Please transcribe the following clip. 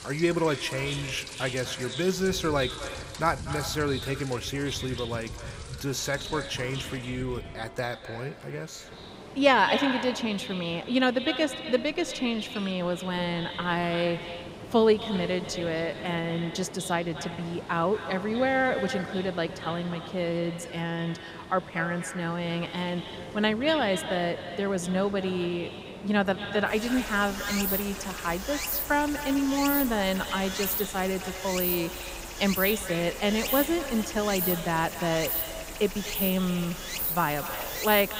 are you able to like change, I guess, your business or like not necessarily take it more seriously, but like, does sex work change for you at that point, I guess? Yeah, I think it did change for me. You know, the biggest the biggest change for me was when I fully committed to it and just decided to be out everywhere, which included like telling my kids and our parents knowing. And when I realized that there was nobody, you know, that that I didn't have anybody to hide this from anymore, then I just decided to fully embrace it, and it wasn't until I did that that it became Viable. Like,